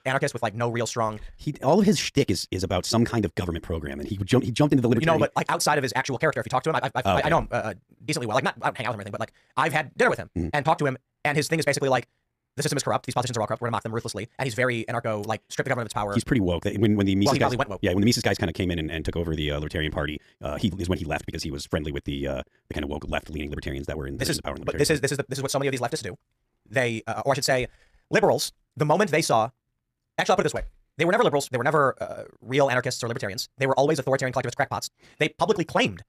anarchist with like no real strong he all of his shtick is is about some kind of government program and he would jump he jumped into the libertarian. You know, but like outside of his actual character if you talk to him I I've, I've, oh, okay. I, I know him' uh, uh, decently well like not i don't hang out with him or anything but like i've had dinner with him mm-hmm. and talked to him and his thing is basically like the system is corrupt these politicians are all corrupt we're going to mock them ruthlessly and he's very anarcho like strip the government of its power he's pretty woke that when when the mises guys Well he guys, probably went woke yeah when the mises guys kind of came in and, and took over the uh, libertarian party uh he is when he left because he was friendly with the uh the kind of woke left-leaning libertarians that were in pieces of power in libertarians. This play. is this is the this is what so many of these leftists do. They, uh, or I should say, liberals, the moment they saw, actually, I'll put it this way: they were never liberals. They were never uh, real anarchists or libertarians. They were always authoritarian collectivist crackpots. They publicly claimed